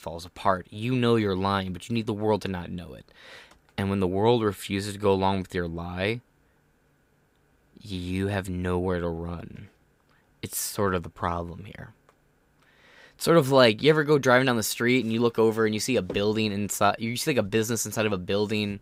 falls apart you know you're lying but you need the world to not know it and when the world refuses to go along with your lie you have nowhere to run it's sort of the problem here. It's sort of like you ever go driving down the street and you look over and you see a building inside. You see like a business inside of a building